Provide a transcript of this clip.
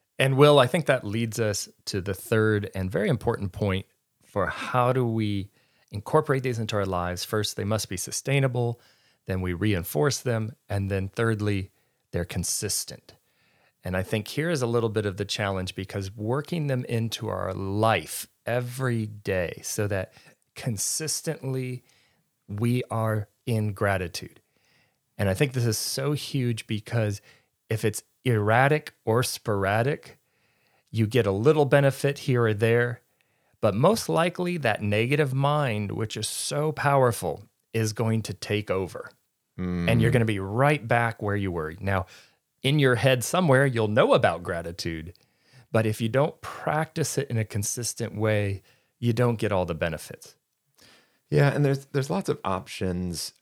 And, Will, I think that leads us to the third and very important point for how do we incorporate these into our lives? First, they must be sustainable. Then we reinforce them. And then, thirdly, they're consistent. And I think here is a little bit of the challenge because working them into our life every day so that consistently we are in gratitude. And I think this is so huge because if it's erratic or sporadic, you get a little benefit here or there, but most likely that negative mind, which is so powerful, is going to take over mm. and you're going to be right back where you were. Now, in your head somewhere, you'll know about gratitude, but if you don't practice it in a consistent way, you don't get all the benefits. Yeah, and there's, there's lots of options